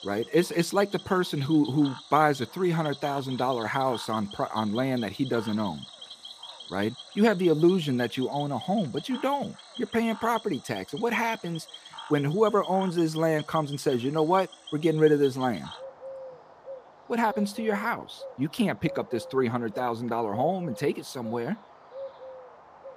right it's it's like the person who who buys a three hundred thousand dollar house on on land that he doesn't own right you have the illusion that you own a home but you don't you're paying property tax and what happens when whoever owns this land comes and says you know what we're getting rid of this land what happens to your house you can't pick up this $300000 home and take it somewhere